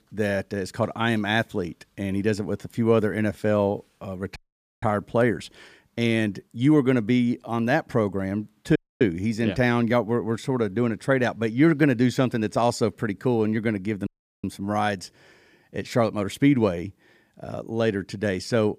that is called I Am Athlete, and he does it with a few other NFL uh, retired players. And you are going to be on that program too. He's in yeah. town. Y'all, we're, we're sort of doing a trade out, but you're going to do something that's also pretty cool, and you're going to give them some rides at Charlotte Motor Speedway uh, later today. So